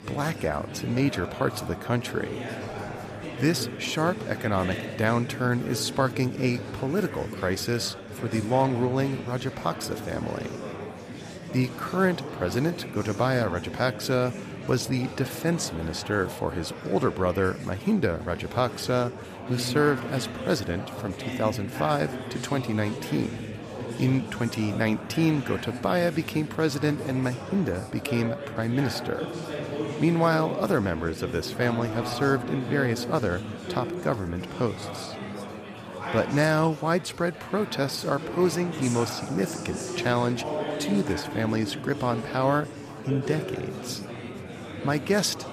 blackouts in major parts of the country. This sharp economic downturn is sparking a political crisis for the long-ruling Rajapaksa family. The current president, Gotabaya Rajapaksa, was the defense minister for his older brother, Mahinda Rajapaksa, who served as president from 2005 to 2019. In 2019, Gotabaya became president and Mahinda became prime minister. Meanwhile, other members of this family have served in various other top government posts. But now, widespread protests are posing the most significant challenge to this family's grip on power in decades. My guest